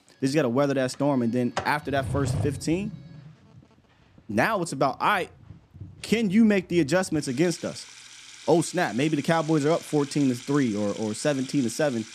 This gotta weather that storm. And then after that first 15, now it's about I right, can you make the adjustments against us? Oh snap, maybe the Cowboys are up 14 to 3 or, or 17 to 7.